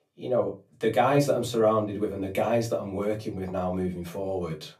you know the guys that i'm surrounded with and the guys that i'm working with now moving forward